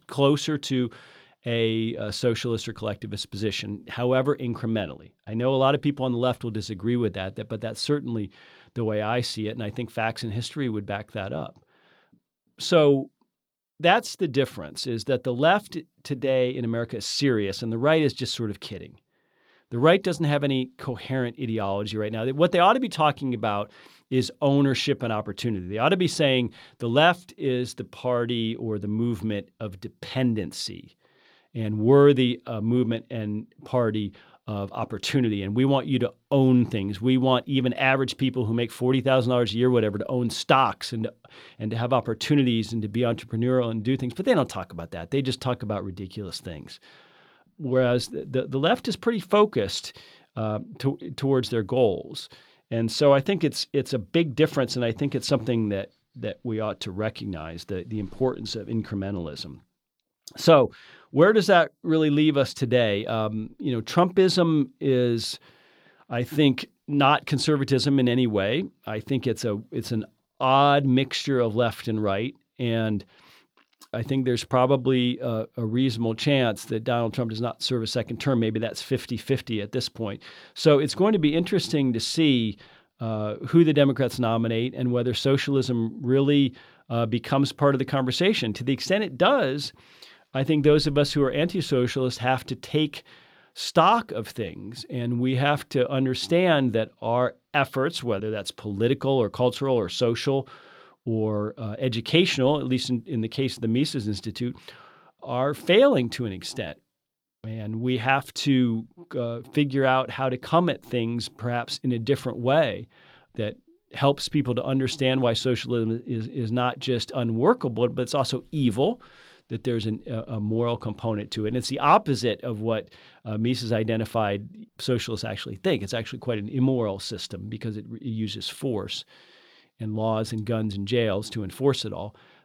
closer to, a, a socialist or collectivist position however incrementally i know a lot of people on the left will disagree with that, that but that's certainly the way i see it and i think facts and history would back that up so that's the difference is that the left today in america is serious and the right is just sort of kidding the right doesn't have any coherent ideology right now what they ought to be talking about is ownership and opportunity they ought to be saying the left is the party or the movement of dependency and we're the uh, movement and party of opportunity. And we want you to own things. We want even average people who make $40,000 a year, whatever, to own stocks and, and to have opportunities and to be entrepreneurial and do things. But they don't talk about that. They just talk about ridiculous things. Whereas the, the, the left is pretty focused uh, to, towards their goals. And so I think it's, it's a big difference, and I think it's something that, that we ought to recognize the, the importance of incrementalism. So where does that really leave us today? Um, you know, Trumpism is, I think, not conservatism in any way. I think it's a it's an odd mixture of left and right. And I think there's probably a, a reasonable chance that Donald Trump does not serve a second term. Maybe that's 50-50 at this point. So it's going to be interesting to see uh, who the Democrats nominate and whether socialism really uh, becomes part of the conversation. To the extent it does i think those of us who are anti-socialists have to take stock of things and we have to understand that our efforts whether that's political or cultural or social or uh, educational at least in, in the case of the mises institute are failing to an extent and we have to uh, figure out how to come at things perhaps in a different way that helps people to understand why socialism is, is not just unworkable but it's also evil that there's an, a moral component to it and it's the opposite of what uh, mises identified socialists actually think it's actually quite an immoral system because it, it uses force and laws and guns and jails to enforce it all